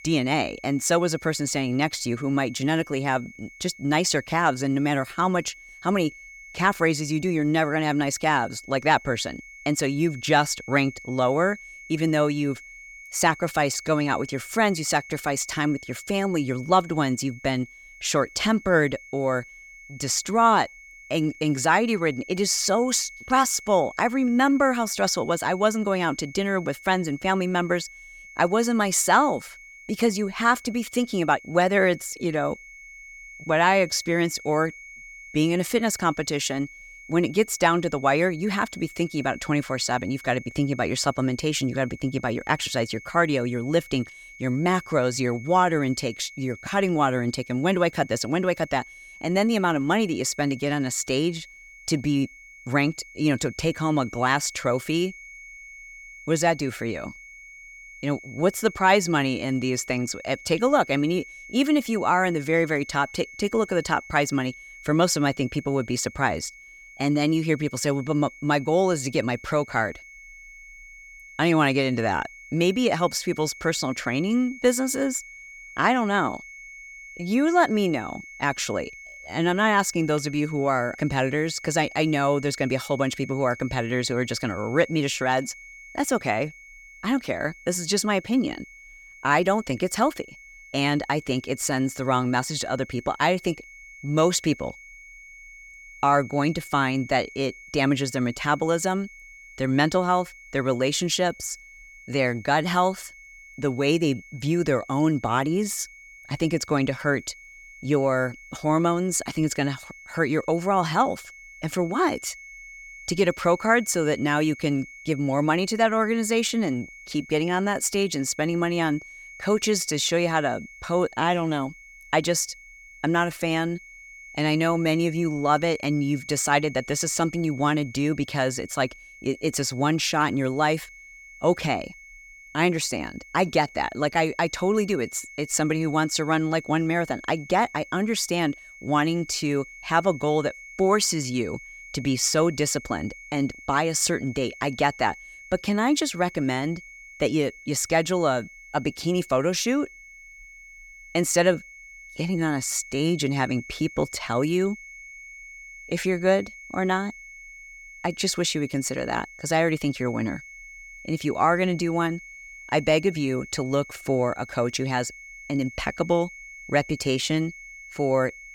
DNA. And so was a person standing next to you who might genetically have just nicer calves. And no matter how much how many calf raises you do, you're never gonna have nice calves like that person. And so you've just ranked lower. Even though you've sacrificed going out with your friends, you sacrificed time with your family, your loved ones. You've been short-tempered or distraught, and anxiety ridden. It is so stressful. I remember how stressful it was. I wasn't going out to dinner with friends and family members. I wasn't myself. Because you have to be thinking about whether it's, you know, what I experienced or being in a fitness competition, when it gets down to the wire, you have to be thinking about it 24-7. You've got to be thinking about your supplementation. You've got to be thinking about your exercise, your cardio, your lifting, your macros, your water intake, your cutting water intake, and when do I cut this and when do I cut that? And then the amount of money that you spend to get on a stage to be ranked, you know, to take home a glass trophy, what does that do for you? you know what's the prize money in these things take a look i mean even if you are in the very very top take, take a look at the top prize money for most of them i think people would be surprised and then you hear people say well but my goal is to get my pro card i don't even want to get into that maybe it helps people's personal training businesses i don't know you let me know actually and i'm not asking those of you who are competitors because I, I know there's going to be a whole bunch of people who are competitors who are just going to rip me to shreds that's okay I don't care. This is just my opinion. I don't think it's healthy. And I think it sends the wrong message to other people. I think most people are going to find that it damages their metabolism, their mental health, their relationships, their gut health, the way they view their own bodies. I think it's going to hurt your hormones. I think it's going to hurt your overall health. And for what? To get a pro card so that now you can. Give more money to that organization and keep getting on that stage and spending money on coaches to show you how to. Post. I don't know. I just I'm not a fan, and I know many of you love it and you've decided that this is something you want to do because it's like it's this one shot in your life. Okay, I understand. I get that. Like I I totally do. It's it's somebody who wants to run like one marathon. I get. I understand wanting to have a goal that forces you to be so disciplined and by a certain date. I get that. But can I just recommend that you you schedule a, a bikini photo shoot instead of getting on a stage and having people tell you if you're good or not? I just wish you would consider that, because I already think you're a winner. And if you are going to do one, I beg of you to look for a coach who has an impeccable reputation for